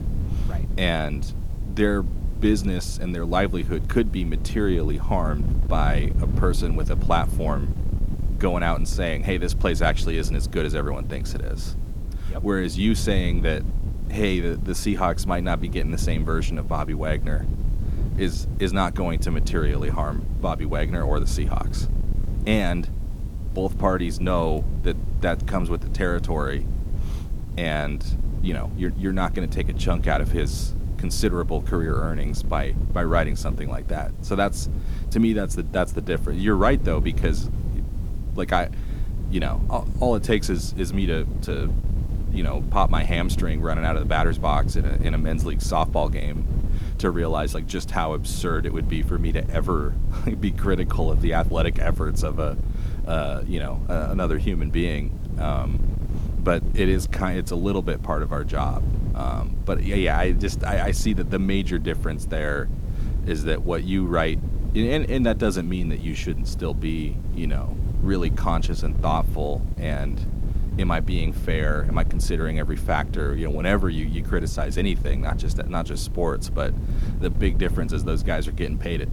Right. And their business and their livelihood could be materially harmed by a person with a platform going out and saying, "Hey, this place actually isn't as good as everyone thinks it is." Yep. Whereas you saying that, "Hey, the, the Seahawks might not be getting the same version of Bobby Wagner," is is not going to materially harm Bobby Wagner or the Seahawks, and both parties know that. That comes with the territory, and you know you're you're not going to take a chunk out of his considerable career earnings by, by writing something like that so that's to me that's the that's the difference You're right though because you, like i you know all it takes is is me to, to you know pop my hamstring running out of the batter's box in a in a men's league softball game. To realize, like, just how absurd it would be for me to ever be critical of the athletic efforts of a, uh, you know, another human being. Um, but it is kind; of, it's a little bit part of our job. Um, but yeah, yeah, I just I, I see that the major difference there is that what you write, and and that doesn't mean that you shouldn't still be, you know, really conscious and thoughtful and. Am I being fair? Am I considering every factor? You know, whenever you, you criticize anything, not just not just sports, but the big difference is those guys are getting paid a,